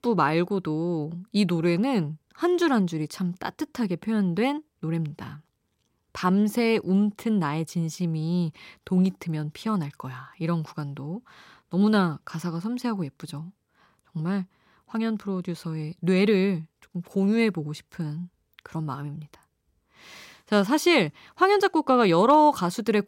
말고도 이 노래는. 한줄한 줄이 참 따뜻하게 표현된 노래입니다. 밤새 움튼 나의 진심이 동이 트면 피어날 거야. 이런 구간도 너무나 가사가 섬세하고 예쁘죠. 정말 황현 프로듀서의 뇌를 조금 공유해보고 싶은 그런 마음입니다. 자, 사실 황현 작곡가가 여러 가수들의